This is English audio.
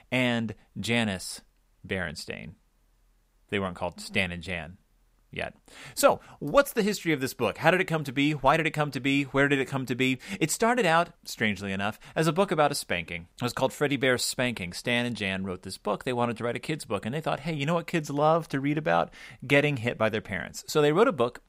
and Janice Berenstain. They weren't called Stan and Jan. Yet. So, what's the history of this book? How did it come to be? Why did it come to be? Where did it come to be? It started out, strangely enough, as a book about a spanking. It was called Freddie Bear's Spanking. Stan and Jan wrote this book. They wanted to write a kids' book, and they thought, hey, you know what kids love to read about? Getting hit by their parents. So, they wrote a book